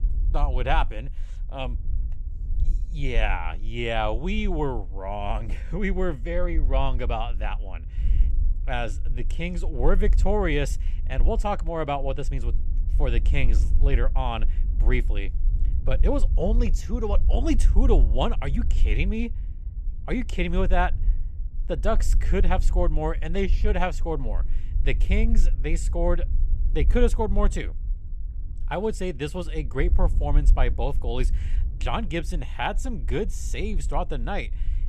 thought would happen. Um, yeah yeah we were wrong we were very wrong about that one as the kings were victorious and we'll talk more about what this means with for the kings later on briefly but it was only two to one only two to one are you kidding me are you kidding me with that the ducks could have scored more and they should have scored more the kings they scored they could have scored more too I would say this was a great performance by both goalies. John Gibson had some good saves throughout the night,